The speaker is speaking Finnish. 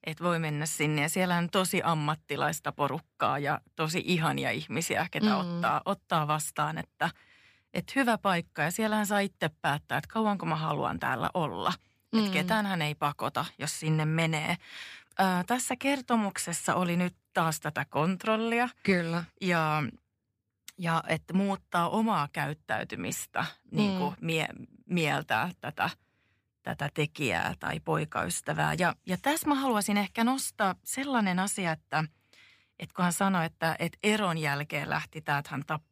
Et voi mennä sinne. Ja siellä on tosi ammattilaista porukkaa ja tosi ihania ihmisiä, ketä mm. ottaa, ottaa vastaan, että et hyvä paikka, ja siellähän saa itse päättää, että kauanko mä haluan täällä olla. Että ketään hän ei pakota, jos sinne menee. Ää, tässä kertomuksessa oli nyt taas tätä kontrollia. Kyllä. Ja, ja että muuttaa omaa käyttäytymistä, niin kuin mie- mieltää tätä, tätä tekijää tai poikaystävää. Ja, ja tässä mä haluaisin ehkä nostaa sellainen asia, että, että kun hän sanoi, että, että eron jälkeen lähti tämä, että hän